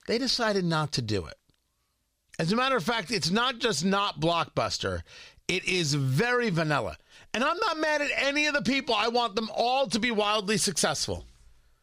They decided not to do it. As a matter of fact, it's not just not blockbuster, it is very vanilla. And I'm not mad at any of the people, I want them all to be wildly successful.